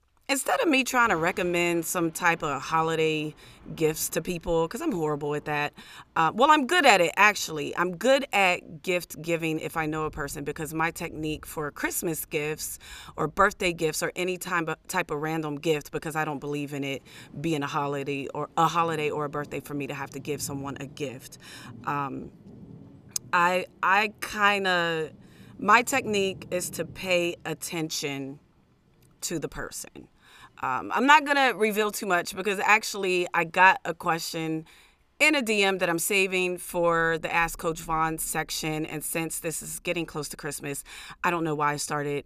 Instead of me trying to recommend some type of holiday gifts to people, because I'm horrible at that. Uh, well, I'm good at it actually. I'm good at gift giving if I know a person, because my technique for Christmas gifts, or birthday gifts, or any time type of random gift, because I don't believe in it being a holiday or a holiday or a birthday for me to have to give someone a gift. Um, I I kind of my technique is to pay attention. To the person. Um, I'm not going to reveal too much because actually, I got a question in a DM that I'm saving for the Ask Coach Vaughn section. And since this is getting close to Christmas, I don't know why I started